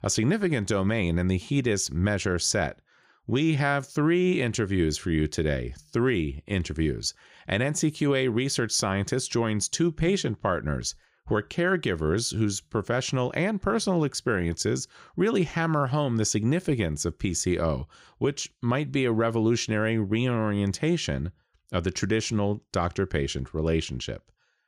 A significant domain in the HEDIS measure set. We have three interviews for you today. Three interviews. An NCQA research scientist joins two patient partners who are caregivers whose professional and personal experiences really hammer home the significance of PCO, which might be a revolutionary reorientation of the traditional doctor patient relationship.